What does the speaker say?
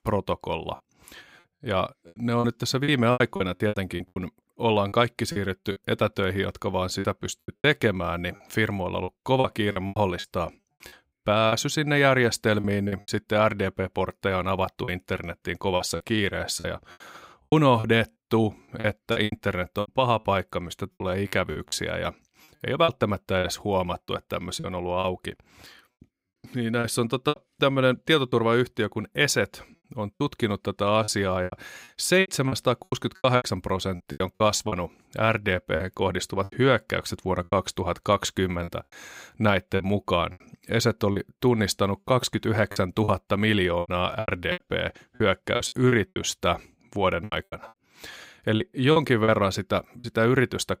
protokolla. Ja ne on nyt tässä viime aikoina tietenkin, kun ollaan kaikki siirretty etätöihin, jotka vaan sitä pystyy tekemään, niin firmoilla on ollut kova kiire mahdollistaa Pääsy sinne järjestelmiin, niin sitten RDP-portteja on avattu internettiin kovassa kiireessä ja unohdettu, että internet on paha paikka, mistä tulee ikävyyksiä ja ei ole välttämättä edes huomattu, että tämmöisiä on ollut auki. Niin näissä on tota, tämmöinen tietoturvayhtiö kuin ESET on tutkinut tätä asiaa ja 768 prosenttia on kasvanut RDP kohdistuvat hyökkäykset vuonna 2020 näiden mukaan. Eset oli tunnistanut 29 000 miljoonaa RDP-hyökkäysyritystä vuoden aikana. Eli jonkin verran sitä, sitä yritystä